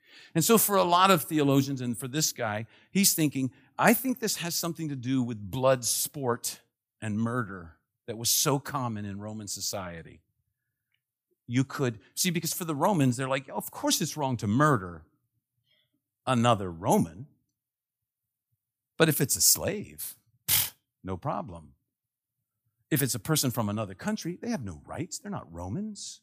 And so, for a lot of theologians, and for this guy, he's thinking, I think this has something to do with blood sport and murder that was so common in Roman society. You could see, because for the Romans, they're like, oh, Of course, it's wrong to murder another Roman. But if it's a slave, pff, no problem. If it's a person from another country, they have no rights. They're not Romans.